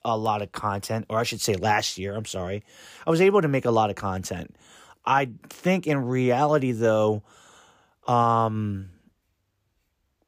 a lot of content, or I should say last year, I'm sorry. I was able to make a lot of content. I think in reality, though, um,